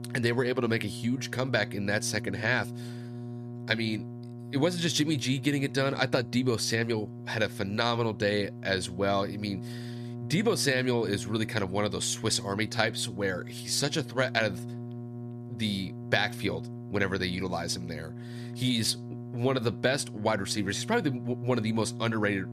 and they were able to make a huge comeback in that second half. I mean, it wasn't just Jimmy G getting it done. I thought Debo Samuel had a phenomenal day as well. I mean, Debo Samuel is really kind of one of those Swiss Army types where he's such a threat out of the backfield whenever they utilize him there. He's one of the best wide receivers. He's probably the, one of the most underrated